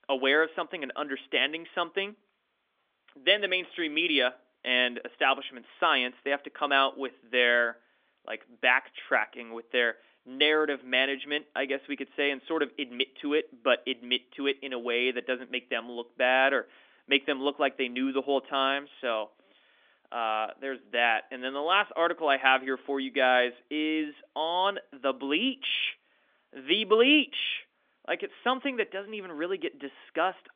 aware of something and understanding something, then the mainstream media and establishment science, they have to come out with their like backtracking with their narrative management, I guess we could say and sort of admit to it, but admit to it in a way that doesn't make them look bad or make them look like they knew the whole time. So uh, there's that and then the last article i have here for you guys is on the bleach the bleach like it's something that doesn't even really get discussed